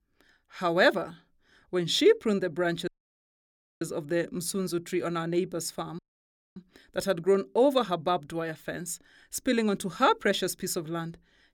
However, when she pruned the branches of the msunzu tree on our neighbor's farm that had grown over her barbed wire fence, spilling onto her precious piece of land,